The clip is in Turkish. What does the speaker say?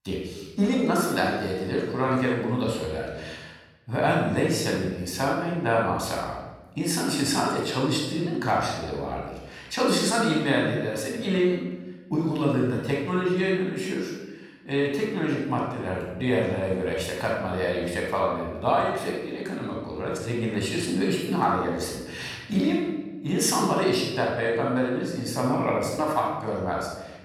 İlim nasıl elde edilir? Kur'an-ı Kerim bunu da söyler. Ve en leyselil insana illa ma İnsan için sadece çalıştığının karşılığı vardır. Çalışırsan ilmi elde edersin. ilim uyguladığında teknolojiye dönüşür. E, teknolojik maddeler diğerlere göre işte katma değeri yüksek falan dediğimiz daha yüksektir ekonomik olarak zenginleşirsin ve üstün hale gelirsin. İlim insanları eşitler. peygamberimiz insanlar arasında fark görmez.